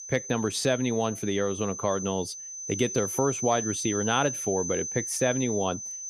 picked number 71 for the Arizona Cardinals. they get their first wide receiver not at four but it picked 71.